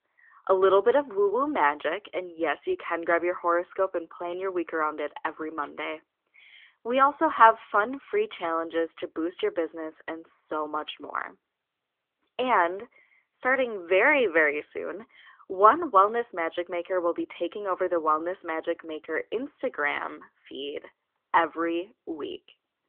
A little bit of woo woo magic, and yes, you can grab your horoscope and plan your week around it every Monday. We also have fun free challenges to boost your business and so much more. And starting very, very soon, one wellness magic maker will be taking over the Wellness Magic Maker Instagram feed every week.